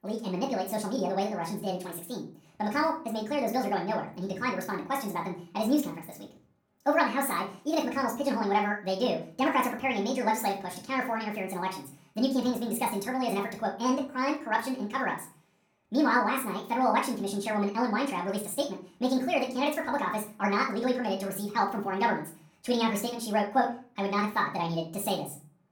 leak, and manipulate social media the way that the Russians did in 2016. But McConnell has made clear those bills are going nowhere, and he declined to respond to questions about them at his news conference this week. Over on the House side, even if McConnell's pigeonholing whatever they do, Democrats are preparing a major legislative push to counter foreign interference in elections. The new campaign is being discussed internally as an effort to, quote, end crime, corruption, and cover ups. Meanwhile, last night, Federal Election Commission Chairwoman Ellen Weintraub released a statement making clear that candidates for public office are not legally permitted to receive help from foreign governments. Tweeting out her statement, she wrote, quote, I would not have thought that I needed to say this.